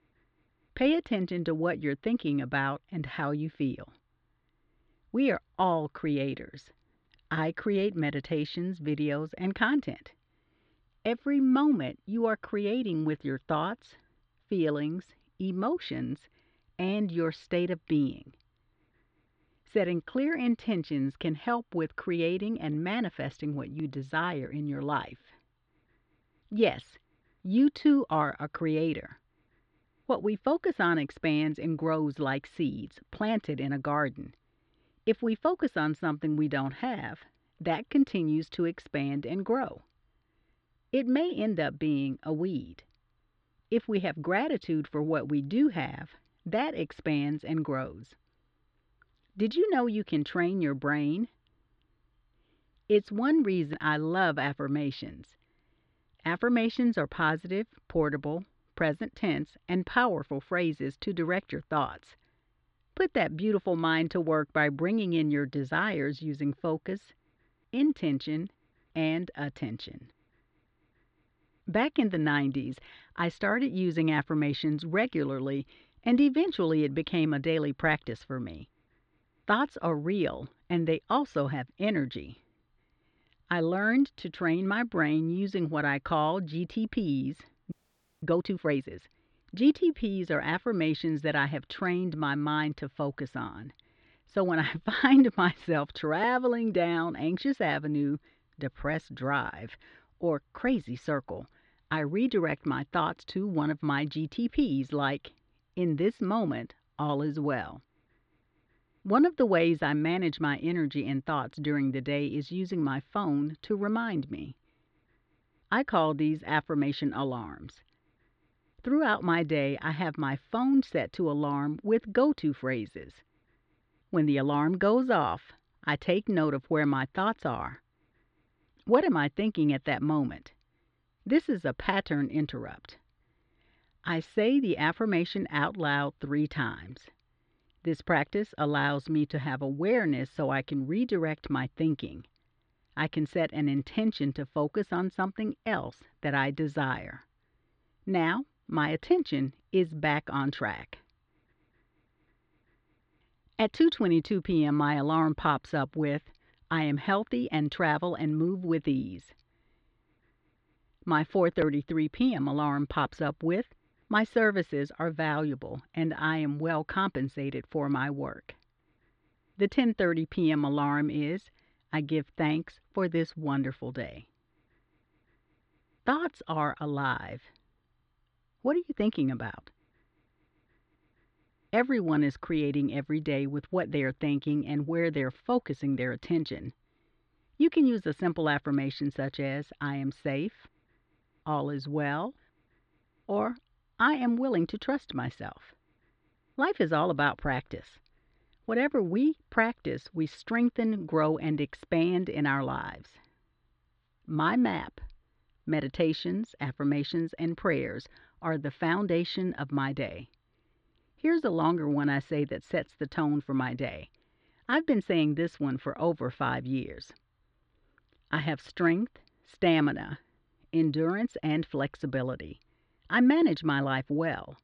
Pay attention to what you're thinking about and how you feel. We are all creators. I create meditations, videos, and content. Every moment you are creating with your thoughts, feelings, emotions, and your state of being. Setting clear intentions can help with creating and manifesting what you desire in your life. Yes. You too are a creator. What we focus on expands and grows like seeds planted in a garden. If we focus on something we don't have, that continues to expand and grow. It may end up being a weed. If we have gratitude for what we do have, that expands and grows. Did you know you can train your brain? It's one reason I love affirmations. Affirmations are positive, portable, present tense, and powerful phrases to direct your thoughts. Put that beautiful mind to work by bringing in your desires using focus, intention, and attention. Back in the 90s, I started using affirmations regularly, and eventually it became a daily practice for me. Thoughts are real, and they also have energy. I learned to train my brain using what I call GTPs, go to phrases. GTPs are affirmations that I have trained my mind to focus on. So when I find myself traveling down Anxious Avenue, Depressed Drive, or Crazy Circle, I redirect my thoughts to one of my GTPs, like, In this moment, all is well. One of the ways I manage my energy and thoughts during the day is using my phone to remind me. I call these affirmation alarms. Throughout my day, I have my phone set to alarm with go to phrases. When the alarm goes off, I take note of where my thoughts are. What am I thinking at that moment? This is a pattern interrupt. I say the affirmation out loud three times. This practice allows me to have awareness so I can redirect my thinking. I can set an intention to focus on something else that I desire. Now, my attention is back on track. At 2:22 p.m. my alarm pops up with I am healthy and travel and move with ease. My 4:33 p.m. alarm pops up with my services are valuable and I am well compensated for my work. The 10:30 p.m. alarm is I give thanks for this wonderful day. Thoughts are alive. What are you thinking about? Everyone is creating every day with what they're thinking and where they're focusing their attention. You can use a simple affirmation such as I am safe, all is well, or I am willing to trust myself. Life is all about practice. Whatever we practice, we strengthen, grow, and expand in our lives. My map, meditations, affirmations, and prayers are the foundation of my day. Here's a longer one I say that sets the tone for my day. I've been saying this one for over five years. I have strength, stamina, endurance, and flexibility. I manage my life well.